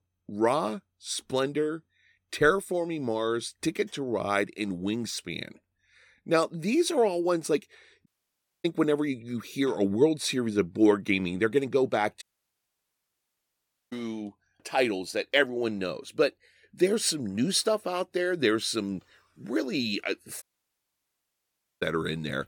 Ra, Splendor, Terraforming Mars, Ticket to Ride, and Wingspan. Now these are all ones like think whenever you hear a world series of board gaming, they're going to go back to true titles that everyone knows but there's some new stuff out there there's some really that are in there